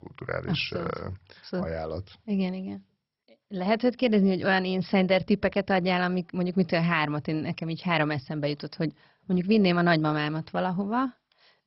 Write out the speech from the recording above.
abszolút. Abszolút. ajánlat. Igen, igen. Lehet, hogy kérdezni, hogy olyan insider tippeket adjál, amik mondjuk mit olyan hármat, én nekem így három eszembe jutott, hogy mondjuk vinném a nagymamámat valahova,